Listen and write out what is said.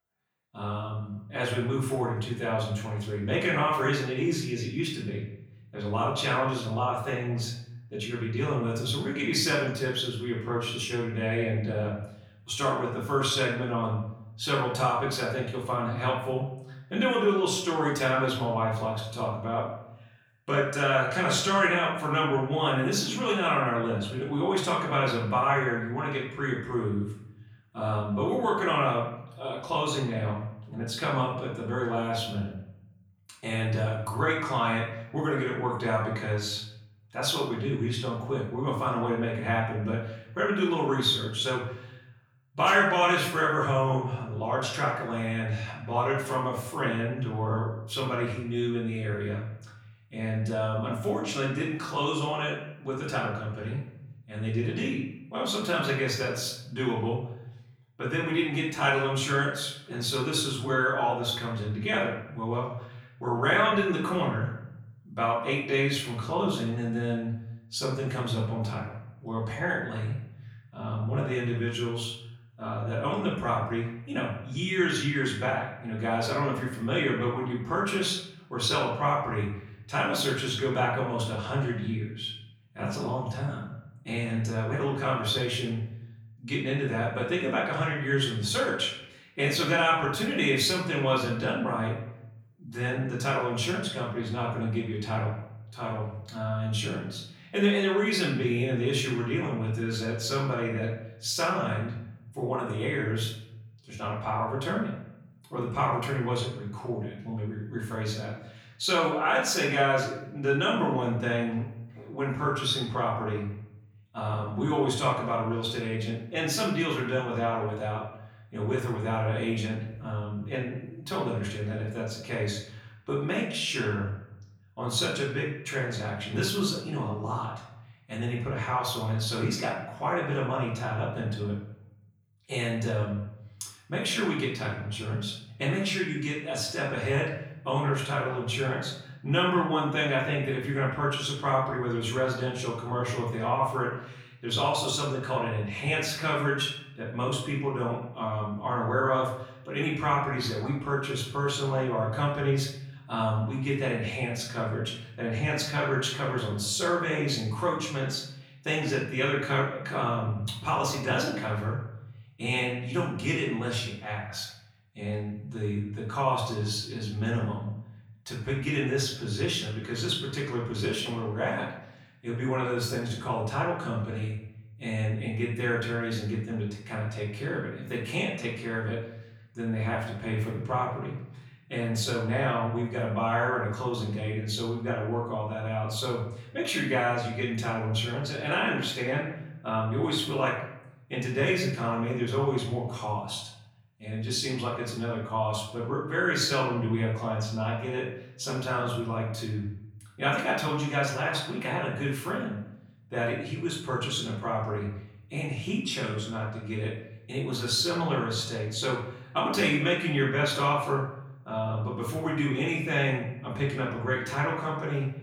um, as we move forward in 2023. Making an offer isn't as easy as it used to be. There's a lot of challenges and a lot of things that you're going to be dealing with. And so we're going to give you seven tips as we approach the show today. And uh, we'll start with the first segment on several topics that I think you'll find helpful. And then we'll do a little story time, as my wife likes to talk about. But uh, kind of starting out for number one, and this is really not on our list. We, we always talk about as a buyer, you want to get pre approved. Um, but we're working on a, a closing now, and it's come up at the very last minute. And a great client. We're going to get it worked out because that's what we do. We just don't quit. We're going to find a way to make it happen, but we're going to do a little research. So, buyer bought his forever home on a large tract of land, bought it from a friend or somebody he knew in the area. And um, unfortunately, didn't close on it with the title company, and they did a deed. Well, sometimes I guess that's doable, but then we didn't get title insurance, and so this is where all this comes in together. Well, well, we're rounding the corner, about eight days from closing, and then something comes up on title. Where apparently, um, one of the individuals uh, that owned the property, you know, years, years back, you know, guys, I don't know if you're familiar, but when you purchase or sell a property. Title searches go back almost a hundred years. That's a long time. And uh, we had a little conversation getting into that, but they go back hundred years in the search. And so that opportunity, if something wasn't done right, then the title insurance company is not going to give you a title, title uh, insurance. And the, and the reason being, and the issue we're dealing with is that somebody that signed for one of the heirs, there's not a power of attorney. Or the power of attorney wasn't recorded. Let me re- rephrase that. So I'd say, guys, the number one thing when purchasing property, um, we always talk about a real estate agent, and some deals are done without or without, you know, with or without an agent. Um, and totally understand that if that's the case, but make sure on such a big transaction, this was, you know, a lot, and then he put a house on it. So he's got quite a bit of money tied up into it. And, um, make sure we get title insurance and make sure you get a step ahead owner's title insurance number one thing i think that if you're going to purchase a property whether it's residential commercial if they offer it there's also something called an enhanced coverage that most people don't um, aren't aware of but any properties that we purchase personally or our companies um, we get that enhanced coverage that enhanced coverage covers on surveys encroachments things that the other co- um, policy doesn't cover and you don't get it unless you ask. And the the cost is is minimum to get in this position because this particular position where we're at, it would be one of those things to call the title company and and get their attorneys and get them to t- kind of take care of it. If they can't take care of it, then they have to pay for the property. And so now we've got a buyer and a closing date. And so we've got to work all that out. So make sure you guys you get getting title insurance. And, and I understand um, you always feel like in today's economy, there's always more cost, and it just seems like it's another cost. But very seldom do we have clients not get it. Sometimes we like to, you know, I think I told you guys last week, I had a good friend that he was purchasing a property and he chose not to get it. And it was a similar estate. So I'm gonna tell you, you're making your best offer. Uh, but before we do anything, I'm picking up a great title company